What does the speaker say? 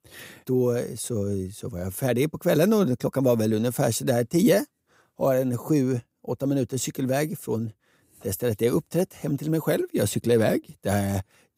då så, så var jag färdig på kvällen och klockan var väl ungefär så där tio. Jag har en sju, åtta minuters cykelväg från det stället jag uppträtt hem till mig själv. Jag cyklar iväg. Där